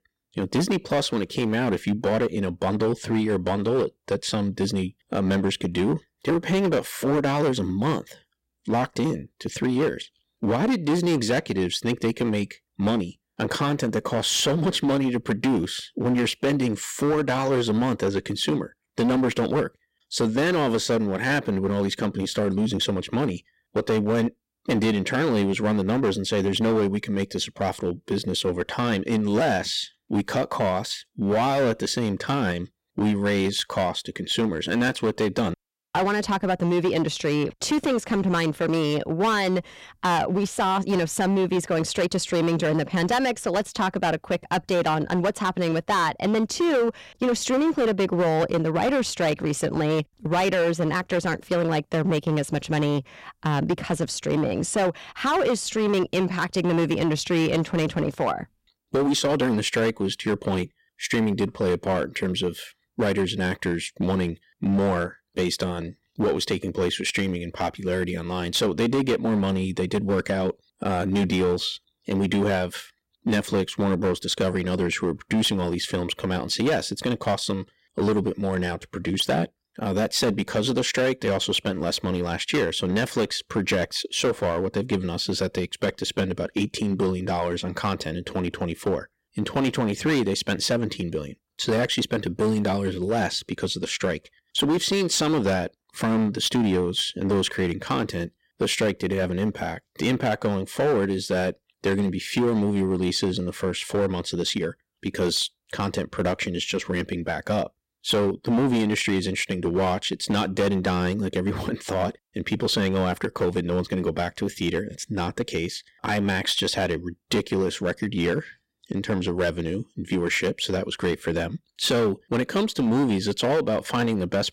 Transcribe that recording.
You know, Disney Plus, when it came out, if you bought it in a bundle, three year bundle it, that some Disney uh, members could do, they were paying about $4 a month locked in to three years. Why did Disney executives think they can make money on content that costs so much money to produce when you're spending $4 a month as a consumer? The numbers don't work. So then, all of a sudden, what happened when all these companies started losing so much money? What they went and did internally was run the numbers and say, there's no way we can make this a profitable business over time unless we cut costs while at the same time we raise costs to consumers. And that's what they've done. I want to talk about the movie industry. Two things come to mind for me. One, uh, we saw, you know, some movies going straight to streaming during the pandemic. So let's talk about a quick update on on what's happening with that. And then two, you know, streaming played a big role in the writer's strike recently. Writers and actors aren't feeling like they're making as much money uh, because of streaming. So how is streaming impacting the movie industry in 2024? What we saw during the strike was, to your point, streaming did play a part in terms of writers and actors wanting more. Based on what was taking place with streaming and popularity online, so they did get more money. They did work out uh, new deals, and we do have Netflix, Warner Bros. Discovery, and others who are producing all these films come out and say, "Yes, it's going to cost them a little bit more now to produce that." Uh, that said, because of the strike, they also spent less money last year. So Netflix projects so far what they've given us is that they expect to spend about eighteen billion dollars on content in twenty twenty four. In twenty twenty three, they spent seventeen billion, so they actually spent a billion dollars less because of the strike. So, we've seen some of that from the studios and those creating content. The strike did have an impact. The impact going forward is that there are going to be fewer movie releases in the first four months of this year because content production is just ramping back up. So, the movie industry is interesting to watch. It's not dead and dying like everyone thought. And people saying, oh, after COVID, no one's going to go back to a theater. That's not the case. IMAX just had a ridiculous record year. In terms of revenue and viewership, so that was great for them. So when it comes to movies, it's all about finding the best